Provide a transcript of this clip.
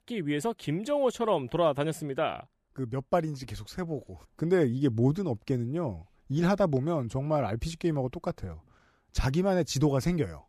위해서 김정호처럼 돌아다녔습니다. 그몇 발인지 계속 세보고. 근데 이게 모든 업계는요. 일하다 보면 정말 RPG 게임하고 똑같아요. 자기만의 지도가 생겨요.